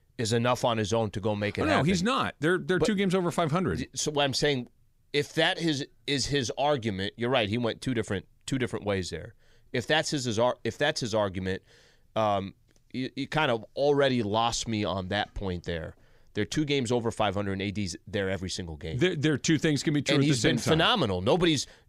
is enough on his own to go make it oh No, happen? he's not. They're they're but, two games over 500. So what I'm saying, if that is is his argument, you're right, he went two different two different ways there. If that's, his, if that's his argument, um, you, you kind of already lost me on that point there. There are two games over 500, and AD's there every single game. There, there are two things can be true and at the same time. he's been phenomenal. Time. Nobody's.